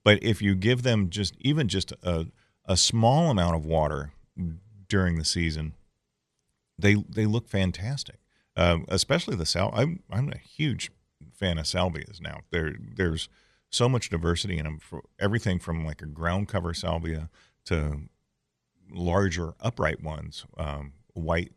But if you give them just even just a a small amount of water during the season, they they look fantastic. Uh, especially the south. I'm I'm a huge fan of is now there there's so much diversity in them for everything from like a ground cover salvia to larger upright ones um, white